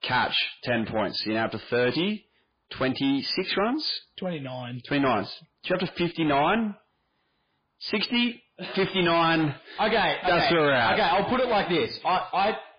Catch, 10 points. You're now up to 30, 26 runs? 29. 29. you have to 59, 60. Fifty nine. okay, okay, that's where we're at. Okay, I'll put it like this. I,